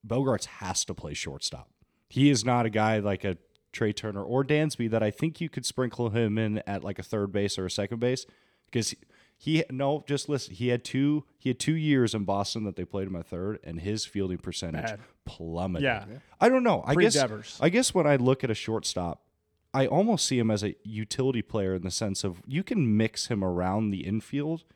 Bogarts has to play shortstop. He is not a guy like a Trey Turner or Dansby that I think you could sprinkle him in at like a third base or a second base because. he no, just listen, he had two he had two years in Boston that they played him at third and his fielding percentage Bad. plummeted. Yeah. I don't know. I pretty guess endeavors. I guess when I look at a shortstop, I almost see him as a utility player in the sense of you can mix him around the infield